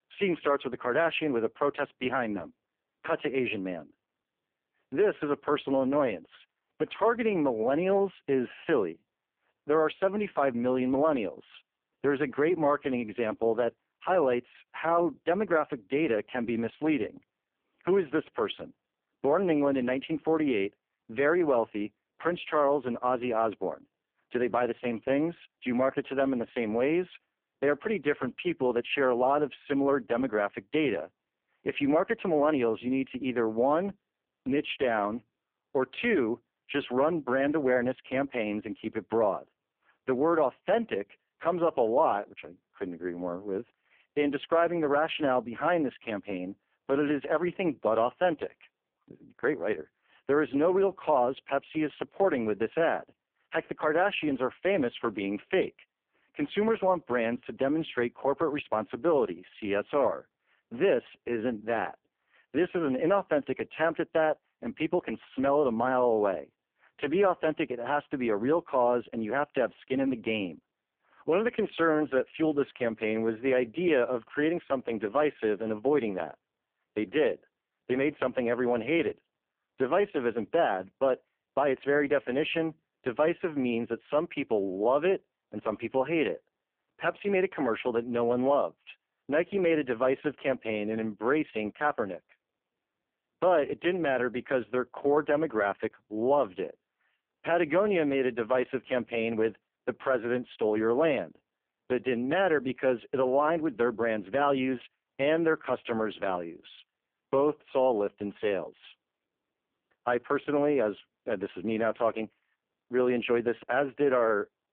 Scene starts with the Kardashian with a protest behind them. Cut to Asian man. This is a personal annoyance, but targeting millennials is silly. There are 75 million millennials. There is a great marketing example that highlights how demographic data can be misleading. Who is this person? Born in England in 1948, very wealthy, Prince Charles and Ozzy Osbourne. Do they buy the same things? Do you market to them in the same ways? They are pretty different people that share a lot of similar demographic data. If you market to millennials, you need to either one, niche down, or two, just run brand awareness campaigns and keep it broad. The word authentic. Comes up a lot, which I couldn't agree more with, in describing the rationale behind this campaign, but it is everything but authentic. Great writer. There is no real cause Pepsi is supporting with this ad. Heck, the Kardashians are famous for being fake. Consumers want brands to demonstrate corporate responsibility, CSR. This isn't that. This is an inauthentic attempt at that, and people can smell it a mile away. To be authentic, it has to be a real cause, and you have to have skin in the game. One of the concerns that fueled this campaign was the idea of creating something divisive and avoiding that. They did. They made something everyone hated. Divisive isn't bad, but by its very definition, divisive means that some people love it and some people hate it. Pepsi made a commercial that no one loved. Nike made a divisive campaign in embracing Kaepernick. But it didn't matter because their core demographic loved it. Patagonia made a divisive campaign with the president stole your land but it didn't matter because it aligned with their brand's values and their customers' values both saw lift in sales i personally as this is me now talking really enjoyed this as did our,